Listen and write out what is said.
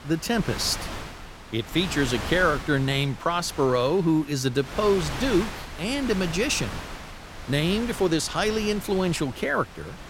The Tempest. It features a character named Prospero who is a deposed duke and a magician. Named for this highly influential character,